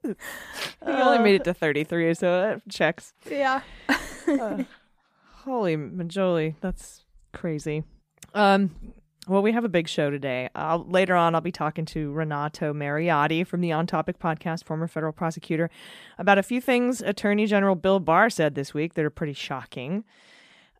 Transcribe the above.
he only made it to 33, so that checks. Yeah. uh, holy Majoli, that's crazy. Um, well, we have a big show today. I'll, later on, I'll be talking to Renato Mariotti from the On Topic podcast, former federal prosecutor, about a few things Attorney General Bill Barr said this week that are pretty shocking.